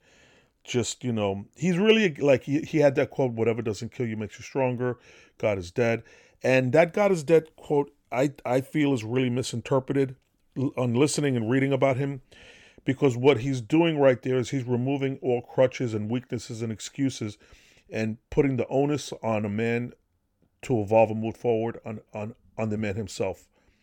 just you know, he's really like he, he had that quote, Whatever doesn't kill you makes you stronger, God is dead. And that God is dead quote, I, I feel is really misinterpreted on listening and reading about him. Because what he's doing right there is he's removing all crutches and weaknesses and excuses and putting the onus on a man to evolve and move forward on, on, on the man himself.